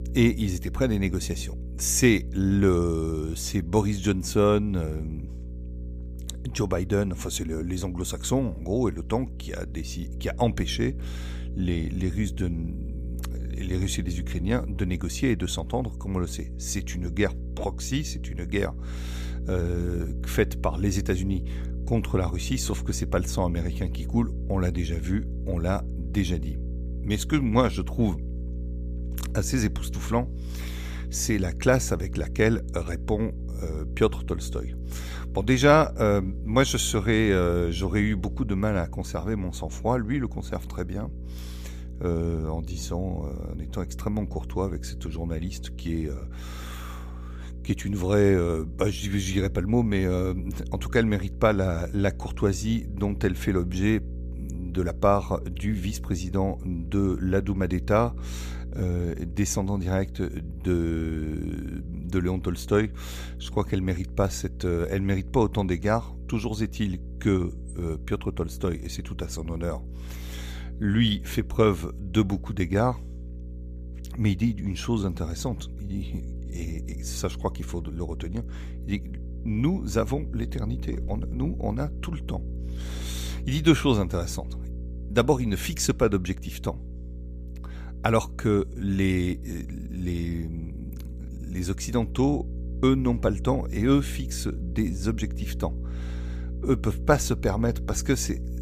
et ils étaient prêts à des négociations. C'est le, c'est Boris Johnson, Joe Biden, enfin c'est le, les Anglo-Saxons en gros et l'OTAN qui a des, qui a empêché les, les, Russes de, les Russes et les Ukrainiens de négocier et de s'entendre comme on le sait. C'est une guerre proxy, c'est une guerre euh, faite par les États-Unis contre la Russie sauf que ce n'est pas le sang américain qui coule, on l'a déjà vu, on l'a déjà dit. Mais ce que moi je trouve... Assez époustouflant, c'est la classe avec laquelle répond euh, Piotr Tolstoï. Bon, déjà, euh, moi, je serais, euh, j'aurais eu beaucoup de mal à conserver mon sang-froid. Lui, le conserve très bien, euh, en disant, euh, en étant extrêmement courtois avec cette journaliste qui est, euh, qui est une vraie, euh, bah, je dirais pas le mot, mais euh, en tout cas, elle ne mérite pas la, la courtoisie dont elle fait l'objet de la part du vice-président de la Douma d'État, euh, descendant direct de, de Léon Tolstoï. Je crois qu'elle ne mérite, euh, mérite pas autant d'égards. Toujours est-il que euh, Piotr Tolstoï, et c'est tout à son honneur, lui fait preuve de beaucoup d'égards. Mais il dit une chose intéressante. Mmh. Il dit, et, et ça, je crois qu'il faut le retenir. Il dit, nous avons l'éternité. On, nous, on a tout le temps. Il dit deux choses intéressantes. D'abord, il ne fixe pas d'objectif temps, alors que les, les, les Occidentaux, eux, n'ont pas le temps et eux fixent des objectifs temps. Eux ne peuvent pas se permettre, parce que, c'est,